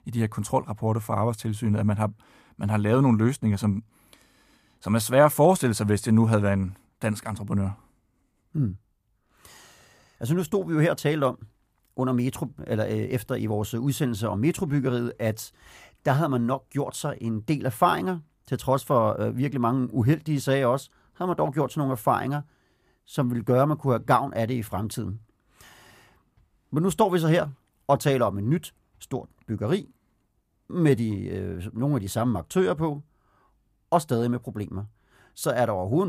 i de her kontrolrapporter fra Arbejdstilsynet, at man har, man har lavet nogle løsninger, som, som, er svære at forestille sig, hvis det nu havde været en dansk entreprenør. Hmm. Altså nu stod vi jo her og talte om, under metro, eller efter i vores udsendelse om metrobyggeriet, at der havde man nok gjort sig en del erfaringer, til trods for virkelig mange uheldige sager også, havde man dog gjort sig nogle erfaringer, som vil gøre, at man kunne have gavn af det i fremtiden. Men nu står vi så her og taler om en nyt, stort byggeri, med de, øh, nogle af de samme aktører på, og stadig med problemer. Så er der overhovedet